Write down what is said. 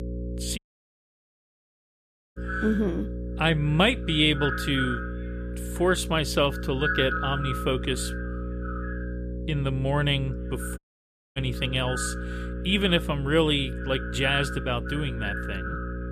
seems Mm-hmm. I might be able to force myself to look at Omnifocus. In the morning, before anything else, even if I'm really like jazzed about doing that thing,